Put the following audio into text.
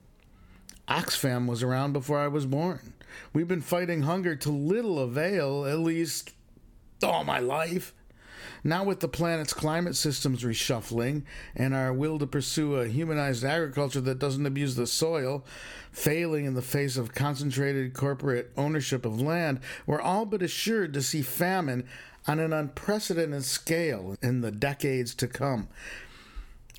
oxfam was around before i was born We've been fighting hunger to little avail, at least all my life. Now, with the planet's climate systems reshuffling and our will to pursue a humanized agriculture that doesn't abuse the soil, failing in the face of concentrated corporate ownership of land, we're all but assured to see famine on an unprecedented scale in the decades to come.